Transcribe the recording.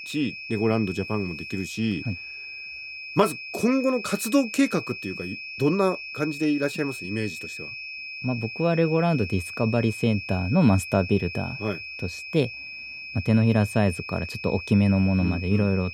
しレゴランドジャパンもできるし、はい、まず今後の活動計画っていうかどんな感じでいいらっししゃいますイメージとしては、まあ、僕はレゴランドディスカバリーセンターのマスタービルダーとして、はいまあ、手のひらサイズからちょっと大きめのものまでいろいろ